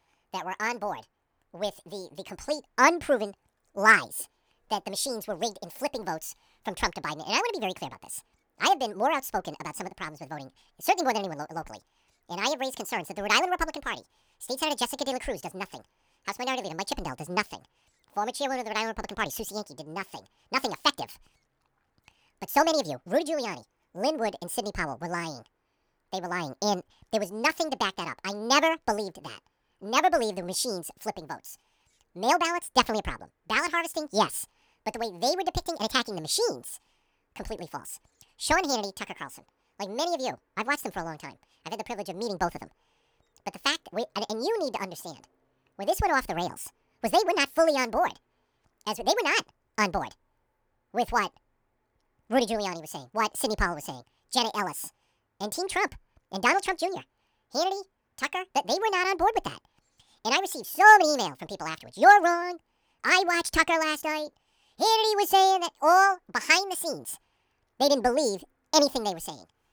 that were on board with the the complete unproven lies that the machines were rigged in flipping votes from trump to biden and i want to be very clear about this i have been more outspoken about some of the problems with voting certainly more than anyone lo- locally and i have raised concerns that the rhode island republican party state senator jessica de la cruz does nothing house minority leader mike chippendale does nothing former chairwoman of the rhode island republican party susie yankee did nothing nothing effective but so many of you rudy giuliani lynn wood and Sidney powell were lying they were lying in there was nothing to back that up. I never believed that. Never believed the machines flipping votes. Mail ballots, definitely a problem. Ballot harvesting, yes. But the way they were depicting and attacking the machines, completely false. Sean Hannity, Tucker Carlson. Like many of you, I've watched them for a long time, I've had the privilege of meeting both of them. But the fact that we and you need to understand, where this went off the rails, was they were not fully on board. As they were not, on board. With what Rudy Giuliani was saying, what Sidney Powell was saying, Jenna Ellis, and Team Trump, and Donald Trump Jr., Hannity, Tucker, that they were not on board with that. And I received so many emails from people afterwards. You're wrong. I watched Tucker last night. Hannity was saying that all behind the scenes, they didn't believe anything they were saying.